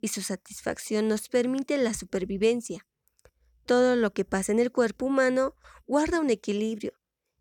y su satisfacción nos permite la supervivencia. Todo lo que pasa en el cuerpo humano guarda un equilibrio